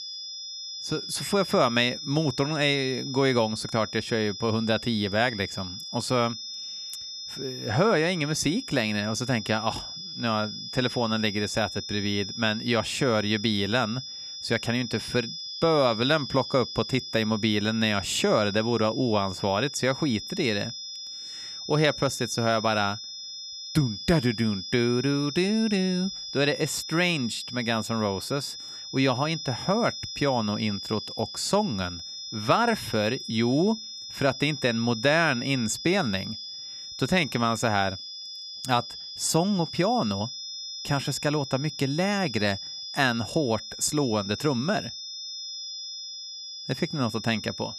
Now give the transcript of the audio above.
så, så får jag för mig, motorn är, går igång såklart, jag kör ju på 110-väg liksom. Och så för, hör jag ingen musik längre och så tänker jag, åh, nu har, telefonen ligger i sätet bredvid, men jag kör ju bilen så jag kan ju inte för bövelen plocka upp och titta i mobilen när jag kör, det vore oansvarigt, så jag skiter i det. Och helt plötsligt så hör jag bara, då är det estranged med Guns N' Roses och jag har inte hört pianointrot och sången. Varför? Jo, för att det inte är en modern inspelning. Då tänker man så här att sång och piano kanske ska låta mycket lägre än hårt slående trummor. Det fick ni något att tänka på.